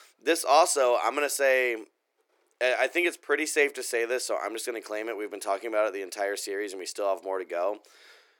This also, I'm gonna say, I think it's pretty safe to say this, so I'm just gonna claim it. We've been talking about it the entire series, and we still have more to go.